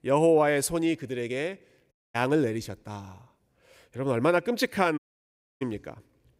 여호와의 손이 그들에게 재앙을 내리셨다. 여러분 얼마나 끔찍한 말씀입니까?